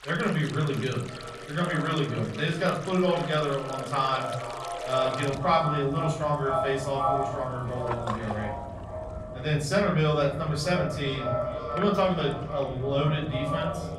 They're going to be really good. They're going to be really good, but they just got to put it all together at one time, uh, get a probably a little stronger at off, a little stronger goalie, and they'll be all right. And then Centerville, that's number 17. You want to talk about a loaded defense?